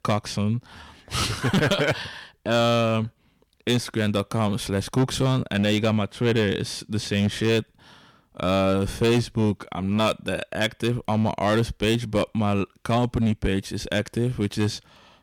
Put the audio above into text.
Coxon. uh, Instagram.com/slash Cookson, and then you got my Twitter, it's the same. Shit. Uh, Facebook, I'm not that active on my artist page, but my company page is active, which is